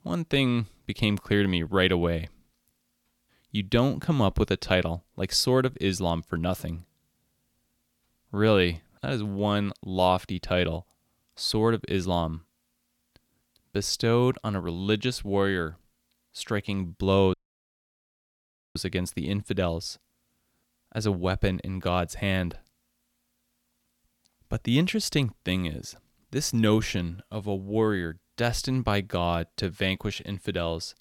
one thing became clear to me right away. you don't come up with a title like sword of islam for nothing really that is one lofty title sword of islam bestowed on a religious warrior. Striking blows against the infidels as a weapon in God's hand. But the interesting thing is, this notion of a warrior destined by God to vanquish infidels